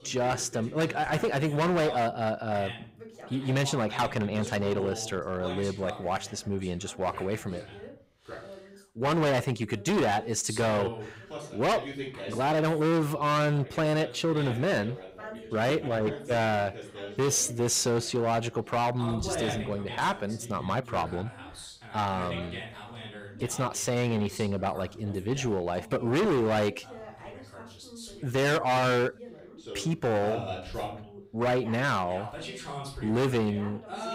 Just um, like I think I think one way uh uh, uh you, you mentioned like how can an antinatalist or, or a lib like watch this movie and just walk away from it. One way I think you could do that is to go, well, glad I don't live on planet children of men, right? like uh this this sociological problem just isn't going to happen. It's not my problem. Um it's not saying anything about like individual life, but really like there are People right now living